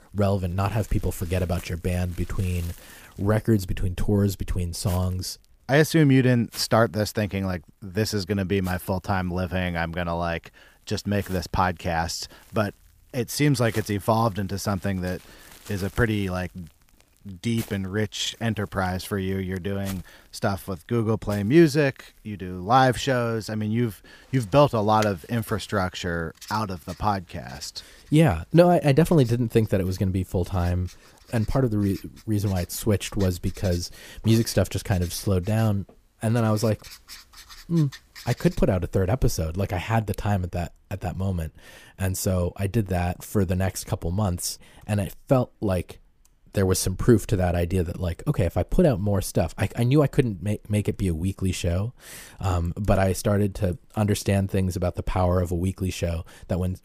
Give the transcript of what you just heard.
relevant, not have people forget about your band between records, between tours, between songs. I assume you didn't start this thinking like this is going to be my full time living. I'm going to like just make this podcast. But it seems like it's evolved into something that is a pretty like deep and rich enterprise for you. You're doing stuff with Google Play Music. You do live shows. I mean you've you've built a lot of infrastructure out of the podcast. Yeah. No, I, I definitely didn't think that it was going to be full time. And part of the re- reason why it switched was because music stuff just kind of slowed down. And then I was like, mm, I could put out a third episode. Like I had the time at that at that moment. And so I did that for the next couple months. And I felt like there was some proof to that idea that, like, okay, if I put out more stuff, I, I knew I couldn't ma- make it be a weekly show, um, but I started to understand things about the power of a weekly show. That when